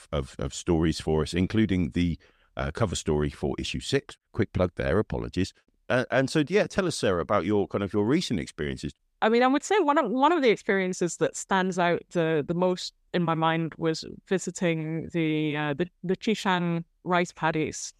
of, of stories for us, including the uh, cover story for issue six. Quick plug there. Apologies. Uh, and so, yeah, tell us, Sarah, about your kind of your recent experiences i mean i would say one of, one of the experiences that stands out uh, the most in my mind was visiting the uh, the, the chishan rice paddies